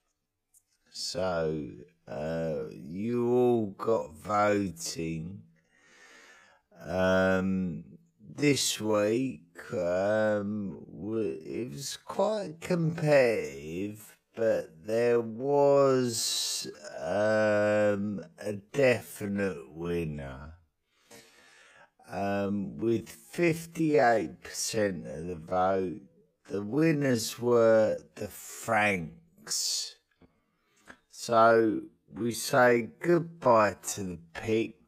so uh, you all got voting um, this week. Um, it was quite competitive, but there was um, a definite winner um, with fifty-eight percent of the vote. The winners were the Franks. So we say goodbye to the